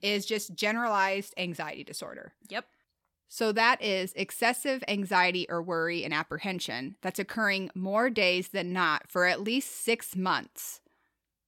is just generalized anxiety disorder. Yep. So that is excessive anxiety or worry and apprehension that's occurring more days than not for at least six months.